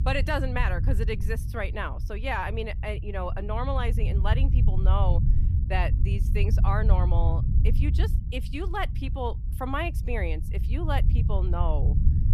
but it doesn't matter because it exists right now so yeah i mean a, you know a normalizing and letting people know that these things are normal if you just if you let people from my experience if you let people know